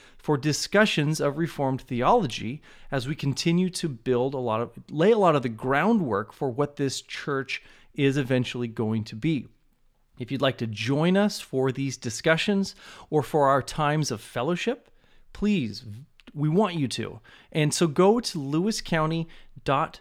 for discussions of Reformed theology as we continue to build a lot of, lay a lot of the groundwork for what this church is eventually going to be. If you'd like to join us for these discussions or for our times of fellowship, please we want you to and so go to